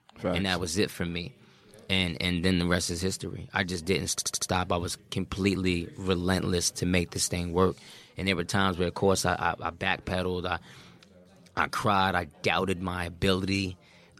Right. And that was it for me. And And then the rest is history. I just didn't stop. I was completely relentless to make this thing work, and there were times where, of course i I, I backpedaled I, I cried, I doubted my ability,